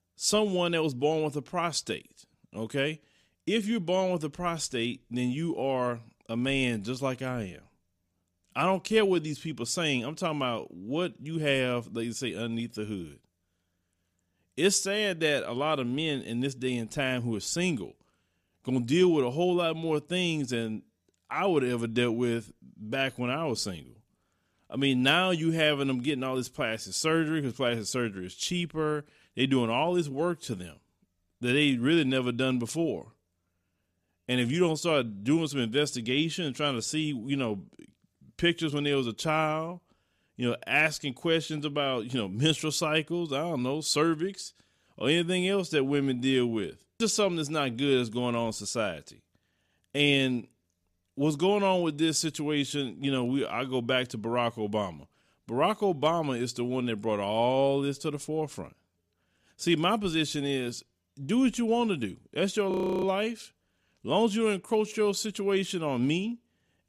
someone that was born with a prostate, okay? If you're born with a prostate, then you are a man just like I am i don't care what these people are saying i'm talking about what you have they say underneath the hood it's sad that a lot of men in this day and time who are single gonna deal with a whole lot more things than i would ever dealt with back when i was single i mean now you having them getting all this plastic surgery because plastic surgery is cheaper they doing all this work to them that they really never done before and if you don't start doing some investigation and trying to see you know Pictures when they was a child, you know, asking questions about, you know, menstrual cycles, I don't know, cervix, or anything else that women deal with. Just something that's not good that's going on in society. And what's going on with this situation? You know, we I go back to Barack Obama. Barack Obama is the one that brought all this to the forefront. See, my position is do what you want to do. That's your life. long as you encroach your situation on me.